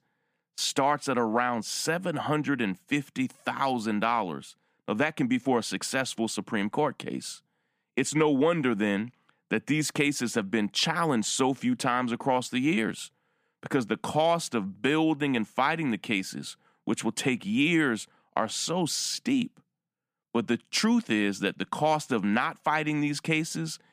starts at around $750,000. Now, that can be for a successful Supreme Court case. It's no wonder, then, that these cases have been challenged so few times across the years because the cost of building and fighting the cases, which will take years, are so steep. But the truth is that the cost of not fighting these cases